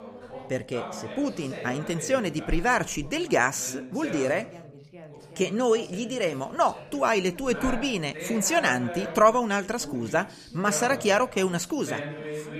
Perché se Putin ha intenzione di privarci del gas, vuol dire che noi gli diremo no, tu hai le tue turbine funzionanti, trova un'altra scusa, ma sarà chiaro che è una scusa.